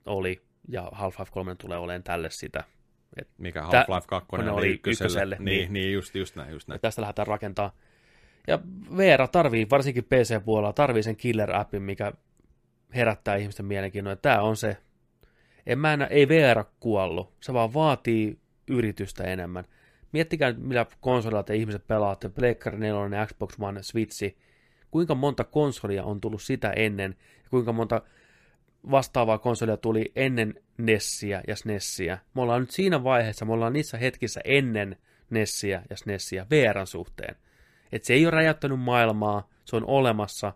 oli ja Half-Life 3 tulee olemaan tälle sitä mikä Half-Life 2 oli ykköselle. ykköselle. Niin, niin. just, just, näin, just näin. Tästä lähdetään rakentaa. Ja VR tarvii, varsinkin PC-puolella, tarvii sen killer appin, mikä herättää ihmisten mielenkiinnon. Tämä on se. En, mä en ei VR kuollu. Se vaan vaatii yritystä enemmän. Miettikää nyt, millä konsolilla te ihmiset pelaatte. Pleikkari 4, Xbox One, switsi, Kuinka monta konsolia on tullut sitä ennen? Ja kuinka monta vastaavaa konsolia tuli ennen Nessia ja Snessiä. Me ollaan nyt siinä vaiheessa, me ollaan niissä hetkissä ennen Nessia ja Snessiä VRn suhteen. Et se ei ole räjäyttänyt maailmaa, se on olemassa,